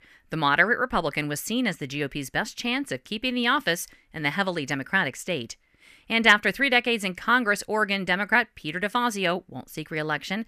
The moderate Republican was seen as the GOP's best chance of keeping the office in the heavily Democratic state. And after three decades in Congress, Oregon Democrat Peter DeFazio won't seek re election.